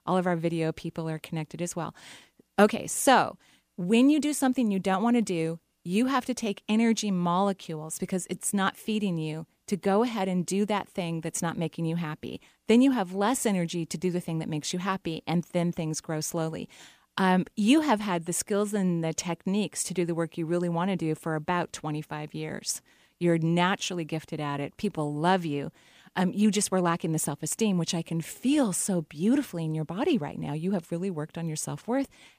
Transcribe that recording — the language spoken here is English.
all of our video people are connected as well. okay, so when you do something you don't want to do, you have to take energy molecules because it's not feeding you to go ahead and do that thing that's not making you happy then you have less energy to do the thing that makes you happy and then things grow slowly um, you have had the skills and the techniques to do the work you really want to do for about 25 years you're naturally gifted at it people love you um, you just were lacking the self-esteem which i can feel so beautifully in your body right now you have really worked on your self-worth